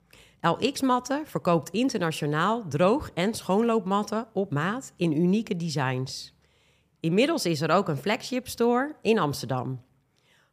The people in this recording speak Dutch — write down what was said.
LX Matten verkoopt internationaal droog- en schoonloopmatten op maat in unieke designs. Inmiddels is er ook een flagship store in Amsterdam.